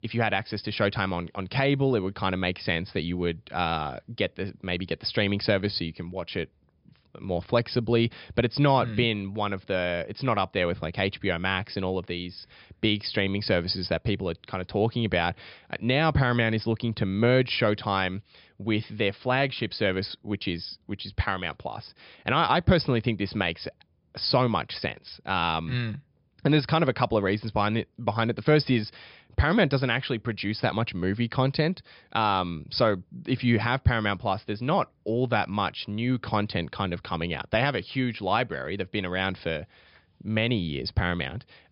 If you had access to Showtime on, on cable, it would kind of make sense that you would uh, get the maybe get the streaming service so you can watch it f- more flexibly. But it's not mm. been one of the it's not up there with like HBO Max and all of these big streaming services that people are kind of talking about uh, now. Paramount is looking to merge Showtime with their flagship service, which is which is Paramount Plus. And I, I personally think this makes so much sense. Um, mm. And there's kind of a couple of reasons behind it, behind it. The first is Paramount doesn't actually produce that much movie content. Um, so if you have Paramount Plus, there's not all that much new content kind of coming out. They have a huge library. They've been around for many years, Paramount.